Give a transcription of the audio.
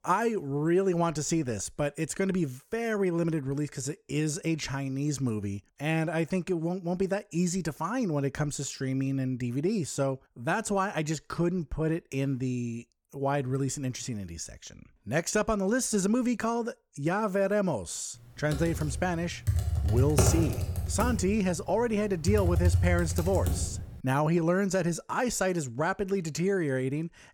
I really want to see this, but it's going to be very limited release because it is a Chinese movie. And I think it won't, won't be that easy to find when it comes to streaming and DVD. So that's why I just couldn't put it in the wide release and interesting indie section. Next up on the list is a movie called Ya Veremos. Translated from Spanish, we'll see. Santi has already had to deal with his parents' divorce. Now he learns that his eyesight is rapidly deteriorating,